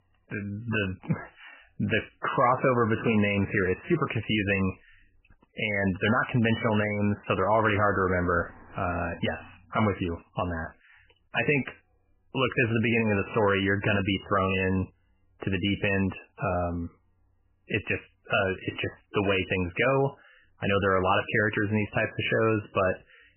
the the the crossover between names here is super confusing, and they're not conventional names, so they're already hard to remember. Uh, yes, I'm with you on that. I think, look, this is the beginning of the story. You're gonna be thrown in to the deep end. Um, it's just, uh, it's just the way things go. I know there are a lot of characters in these types of shows, but